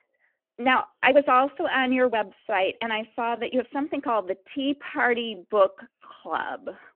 Now, I was also on your website and I saw that you have something called the Tea Party Book Club.